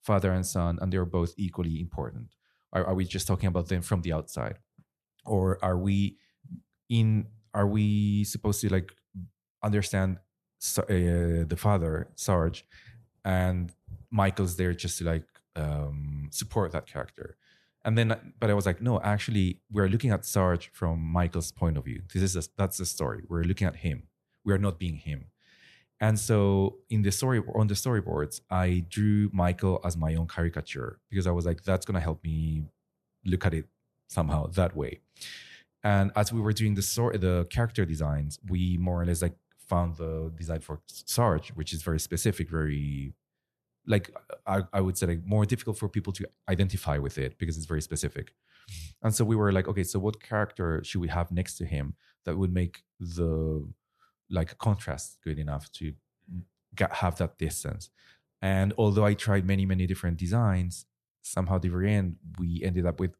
father and son and they are both equally important or are we just talking about them from the outside or are we in are we supposed to like understand uh, the father Sarge and Michael's there just to like um, support that character, and then but I was like, no, actually we're looking at Sarge from michael's point of view this is a, that's the a story we're looking at him, we are not being him and so in the story on the storyboards, I drew Michael as my own caricature because I was like that's going to help me look at it somehow that way and as we were doing the sort the character designs, we more or less like found the design for sarge which is very specific very like i, I would say like, more difficult for people to identify with it because it's very specific mm-hmm. and so we were like okay so what character should we have next to him that would make the like contrast good enough to mm-hmm. get, have that distance and although i tried many many different designs somehow at the very end we ended up with